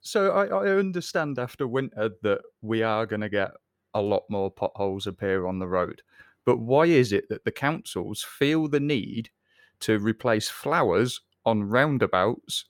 so I, I understand after winter that we are going to get a lot more potholes appear on the road. But why is it that the councils feel the need to replace flowers on roundabouts